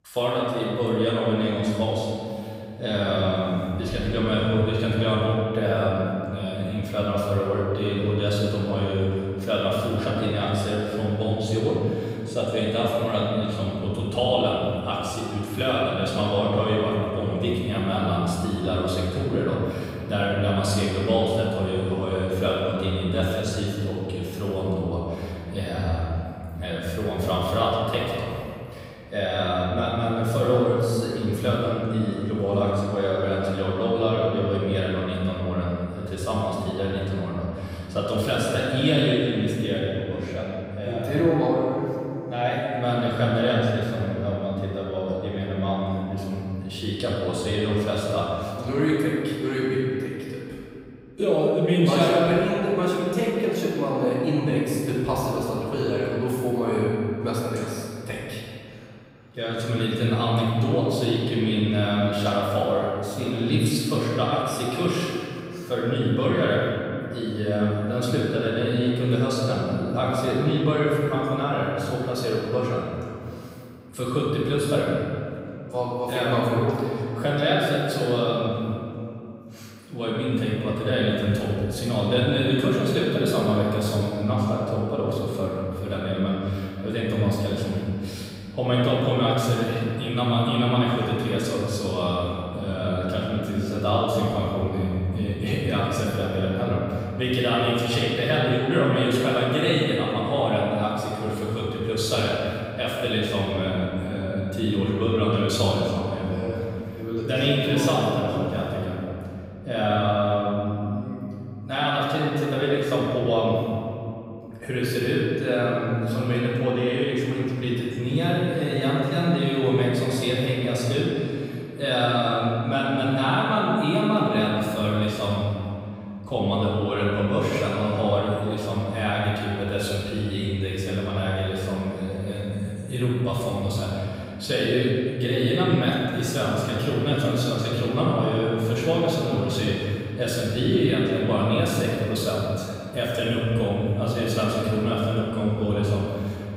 att vi är i början av en nedgångsfas. Vi ska, inte glömma, vi ska inte glömma bort inflödena förra året och dessutom har ju flödena fortsatt in i aktier från Bonds i år. Så att vi har inte haft några, liksom på totalen, aktieutflöden. Det som har varit har ju varit omviktningar mellan stilar och sektorer då. Där, där man ser globalt sett har ju, har ju flöden gått in i defensivt och från då, eh, från framförallt tech då. Eh, men, men förra årets inflöden i globala aktier var ju över en miljard dollar. Och Det var ju mer än de tidigare 19 åren tillsammans. Så att de flesta är ju investerade på börsen. Eh, Inte i råvaror. Nej, men generellt, liksom om man tittar vad gemene man liksom kikar på, så är ju de flesta... Då är det ju tech. Då är det ju big tech, typ. Ja man, kär... köper ind- man köper tech eller köper man index, typ passiva strategier. Och Då får man ju mestadels tech. Som en liten anekdot så gick ju min kära far sin livs första aktiekurs för nybörjare. I, den slutade, den gick under hösten. Aktie, nybörjare för pensionärer, så placerar på börsen. För 70-plussare. Vad, vad fick um, man för råd? Generellt sett så var ju min take på att det där är en liten toppsignal. Den, den, kursen slutade samma vecka som Nasdaq toppade också för, för den delen. Men jag vet inte om man ska liksom... Har man inte hållit på med aktier innan man, innan man är 73 så, så, så äh, kanske man inte ska sätta all sin pension i, i, i aktier för den delen heller. Vilket han i och för sig inte heller gjorde, då. men just själva grejen att man har en aktiekurs för 70-plussare efter liksom, äh, tio års bullran i USA. Liksom. Ja, det, det är väl lite den är intressant ändå, kanske. kan jag tycka. Äh, nej, annars t- tittar vi liksom på... Hur det ser ut, som du var inne på, det är ju liksom inte brutit ner egentligen. Det är ju OMX som ser hängast ut. Men är man, är man rädd för liksom kommande året på börsen och har liksom har äger typ ett S&P index eller man äger liksom en Europafond och så här, så är ju grejerna mätt i svenska kronor, eftersom svenska kronan har ju försvagats under året, så är S&P egentligen bara ner 6 efter en uppgång, alltså i svenska kronor efter en uppgång på liksom